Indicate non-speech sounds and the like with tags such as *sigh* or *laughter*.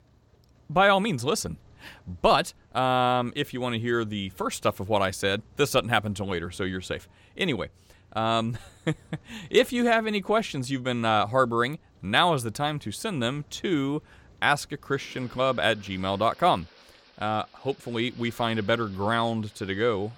by all means, listen. But um, if you want to hear the first stuff of what I said, this doesn't happen until later, so you're safe. Anyway, um, *laughs* if you have any questions you've been uh, harboring, now is the time to send them to club at gmail.com. Uh, hopefully, we find a better ground to, to go